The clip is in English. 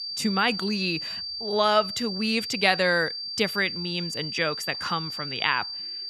to my glee, love to weave together different memes and jokes that come from the app.